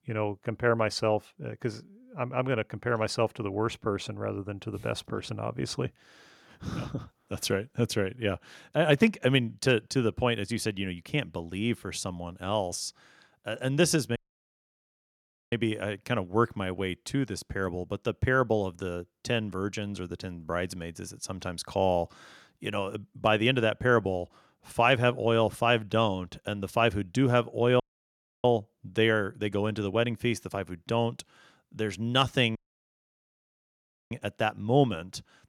you know compare myself because uh, I'm, I'm going to compare myself to the worst person rather than to the best person. Obviously, yeah. that's right. That's right. Yeah, I, I think I mean to to the point as you said, you know, you can't believe for someone else and this is maybe i kind of work my way to this parable but the parable of the 10 virgins or the 10 bridesmaids as it sometimes called, you know by the end of that parable five have oil five don't and the five who do have oil they're they go into the wedding feast the five who don't there's nothing at that moment